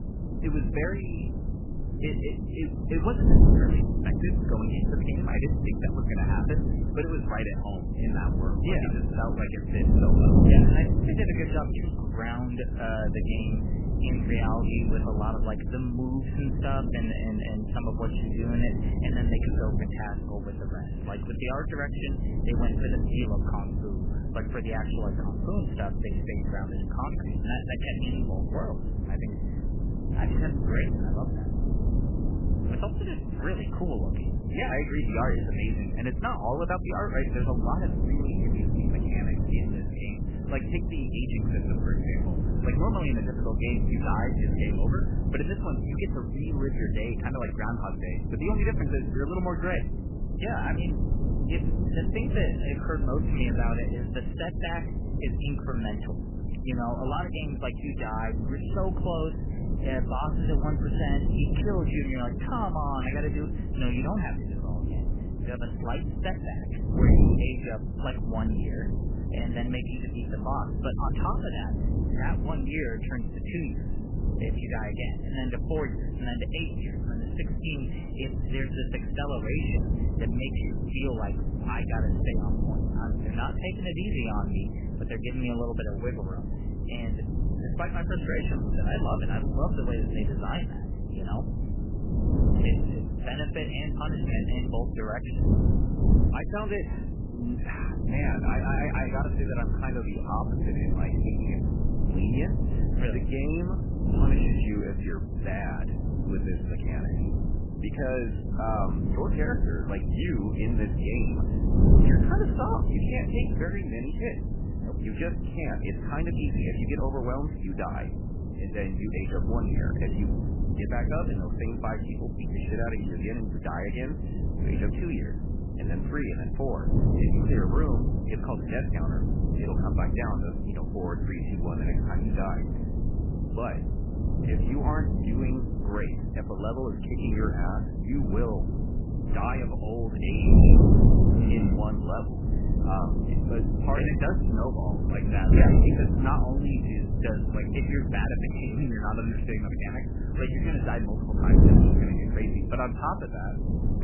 it was very, it it, it it wasn't necessarily expected going into the game. I didn't think that was going to happen, but it was right at home in that world. Yeah. Like it just felt like it fit so well. Yeah, and I think they did a good job to ground uh, the game in reality with a lot of like the moves and stuff, and and and some of what you do in it, and then they could go fantastical with the rest. Like with the art direction, they went for the feel of kung fu, but for the actual like kung fu and stuff, they stayed grounded in concrete, and that that kept me in both worlds. And I think I think that's great. I love that. It's also just really cool looking. Yeah, I agree. The art is amazing. And it's not all about the art, right? There's a lot of really interesting mechanics in this game. Like, take the aging system, for example. Like, normally in a difficult game, you die, it's game over. But in this one, you get to relive your day, kind of like Groundhog Day. But the only difference is you're a little more gray. Yeah, I mean,. It's the thing that occurred most to me about it is the setback is incremental. You know, Mm -hmm. a lot of games like you die, you were so close, boss is at 1%, he kills you, and you're like, come on, I gotta do it. No, you don't have to do it all again. You have a slight setback where you age up like one year, and then maybe you defeat the boss. But on top of that, that one year turns to two years. If you die again, and then to four years and then to eight years and then to sixteen it's there's this acceleration that makes you feel like I gotta stay on point i'm They're not taking it easy on me, but they're giving me a little bit of wiggle room and despite my frustrations with it, I love it. I love the way that they design that you know it's It's benefit and punishment in both directions I found it man i i I gotta say that I'm kind of the opposite in like thinking it's lenient really? the game punishes you if you're bad with this mechanic because um your character like you in this game you're kind of soft you can't take very many hits nope. you just can't it's kind of easy if you get overwhelmed you die and then you age up one year if you get back up and those same five people beat the shit out of you again and you die again you age up two years and then three and then four if you clear a room it's called the death counter it'll come back down to you know four three two one the next time you die but if you aren't doing great, if a level is kicking your ass, you will die of old age mm-hmm. in one level. Um, yeah. Part and of... it does snowball like that, yeah. right? Because not only do, does like if you're bad at the game and you're not understanding the mechanics, like you're going to die multiple times, and it's just going to get crazy. But on top of that,